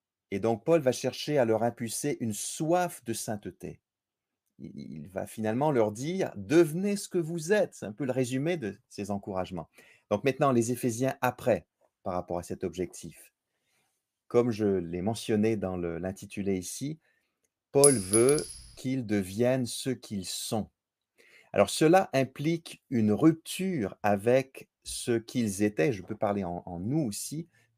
et donc Paul va chercher à leur impulser une soif de sainteté. Il va finalement leur dire devenez ce que vous êtes. C'est un peu le résumé de ces encouragements. Donc, maintenant, les Éphésiens après par rapport à cet objectif. Comme je l'ai mentionné dans le, l'intitulé ici, Paul veut qu'ils deviennent ce qu'ils sont. Alors, cela implique une rupture avec ce qu'ils étaient. Je peux parler en, en nous aussi,